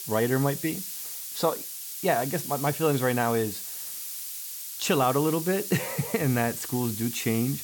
writer might be. So yeah, I guess my, my feelings right now is chill out a little bit and that schools do change